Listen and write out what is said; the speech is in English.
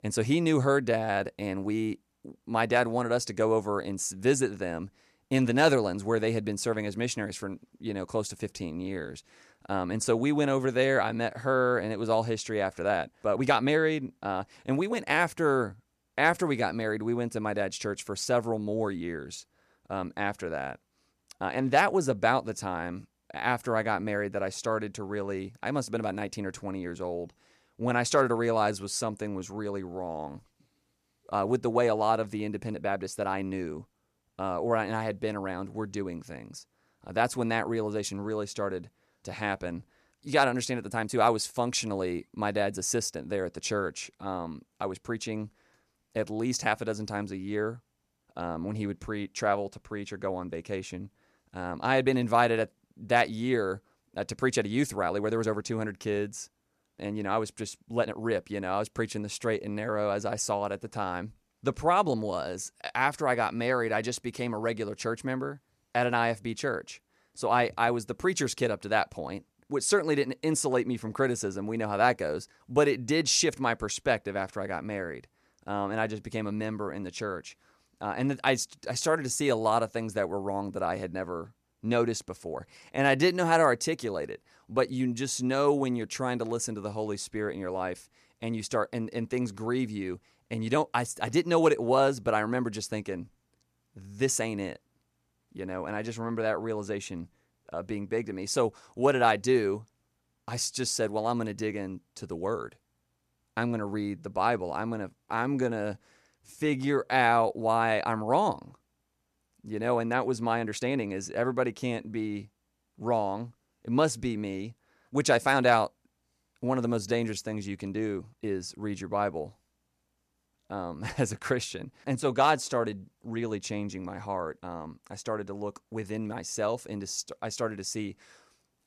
and so he knew her dad, and we, my dad wanted us to go over and visit them in the Netherlands, where they had been serving as missionaries for you know close to 15 years. Um, and so we went over there. I met her, and it was all history after that. But we got married, uh, and we went after, after we got married, we went to my dad's church for several more years um, after that. Uh, and that was about the time after I got married that I started to really I must have been about 19 or 20 years old. When I started to realize was something was really wrong uh, with the way a lot of the independent Baptists that I knew, uh, or I, and I had been around, were doing things. Uh, that's when that realization really started to happen. You got to understand at the time too. I was functionally my dad's assistant there at the church. Um, I was preaching at least half a dozen times a year um, when he would pre- travel to preach or go on vacation. Um, I had been invited at that year uh, to preach at a youth rally where there was over two hundred kids. And you know, I was just letting it rip. You know, I was preaching the straight and narrow as I saw it at the time. The problem was, after I got married, I just became a regular church member at an IFB church. So I, I was the preacher's kid up to that point, which certainly didn't insulate me from criticism. We know how that goes. But it did shift my perspective after I got married, um, and I just became a member in the church, uh, and I I started to see a lot of things that were wrong that I had never noticed before and i didn't know how to articulate it but you just know when you're trying to listen to the holy spirit in your life and you start and, and things grieve you and you don't I, I didn't know what it was but i remember just thinking this ain't it you know and i just remember that realization uh, being big to me so what did i do i just said well i'm going to dig into the word i'm going to read the bible i'm going to i'm going to figure out why i'm wrong you know, and that was my understanding is everybody can't be wrong. It must be me, which I found out one of the most dangerous things you can do is read your Bible um, as a Christian. And so God started really changing my heart. Um, I started to look within myself and I started to see